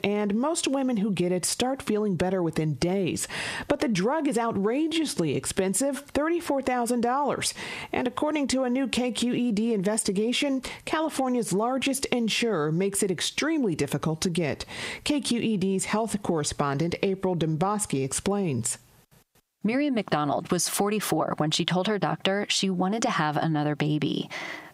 and most women who get it start feeling better within days. But the drug is outrageously expensive $34,000. And according to a new KQED investigation, California's largest insurer makes it extremely difficult to get. KQED's health correspondent, April Domboski, explains. Miriam McDonald was 44 when she told her doctor she wanted to have another baby.